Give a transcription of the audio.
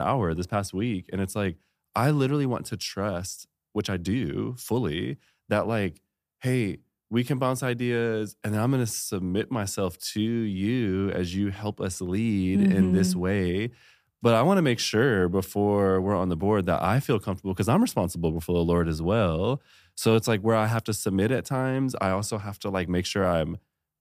hour this past week, and it's like. I literally want to trust which I do fully that like, hey, we can bounce ideas and then I'm gonna submit myself to you as you help us lead mm-hmm. in this way. but I want to make sure before we're on the board that I feel comfortable because I'm responsible before the Lord as well. So it's like where I have to submit at times I also have to like make sure I'm